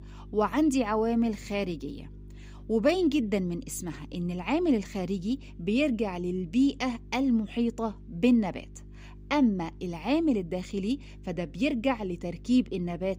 وعندي عوامل خارجية وبين جدا من اسمها إن العامل الخارجي بيرجع للبيئة المحيطة بالنبات اما العامل الداخلي فده بيرجع لتركيب